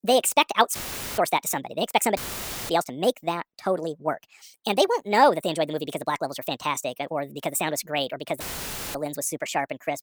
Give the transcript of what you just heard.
they expect to outsource that to somebody. They expect somebody else to make that totally work. And they won't know that they enjoyed the movie because the black levels were fantastic or because the sound was great or because the lens was super sharp and